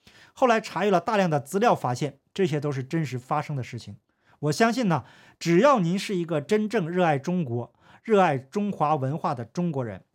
后来查阅了大量的资料，发现这些都是真实发生的事情。我相信呢，只要您是一个真正热爱中国、热爱中华文化的中国人